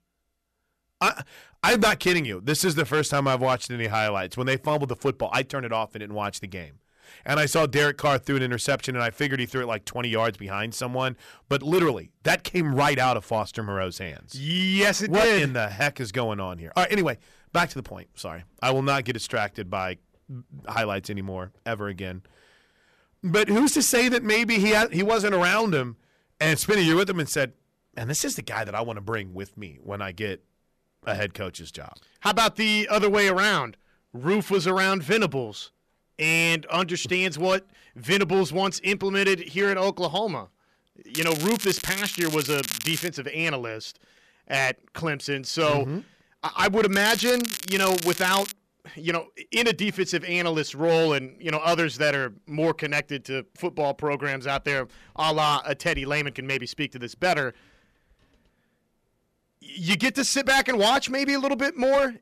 I, I'm not kidding you. This is the first time I've watched any highlights. When they fumbled the football, I turned it off and didn't watch the game. And I saw Derek Carr threw an interception, and I figured he threw it like 20 yards behind someone. But literally, that came right out of Foster Moreau's hands. Yes, it what did. What in the heck is going on here? All right, anyway, back to the point. Sorry. I will not get distracted by highlights anymore, ever again. But who's to say that maybe he, had, he wasn't around him and spent a year with him and said, and this is the guy that I want to bring with me when I get a head coach's job? How about the other way around? Roof was around Venables and understands what Venables once implemented here in Oklahoma. You know, Roof this past year was a defensive analyst at Clemson. So mm-hmm. I would imagine, you know, without – you know, in a defensive analyst role and, you know, others that are more connected to football programs out there, a la a Teddy Lehman can maybe speak to this better – you get to sit back and watch maybe a little bit more